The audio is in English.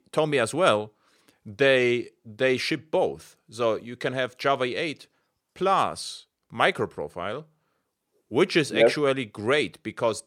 Tommy as well, they, they ship both. So you can have Java 8 plus MicroProfile, which is actually yep. great because